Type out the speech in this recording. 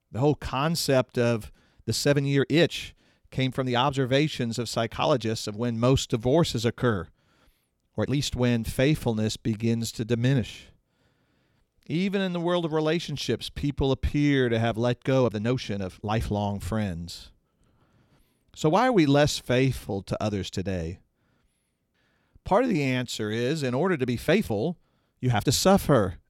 The whole concept of the seven year itch. Came from the observations of psychologists of when most divorces occur, or at least when faithfulness begins to diminish. Even in the world of relationships, people appear to have let go of the notion of lifelong friends. So, why are we less faithful to others today? Part of the answer is in order to be faithful, you have to suffer